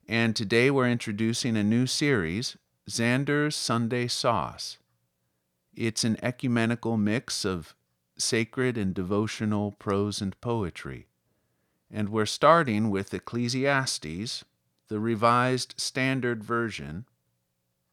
and today we're introducing a new series, Xander's Sunday Sauce. It's an ecumenical mix of sacred and devotional prose and poetry, and we're starting with Ecclesiastes, the revised standard version.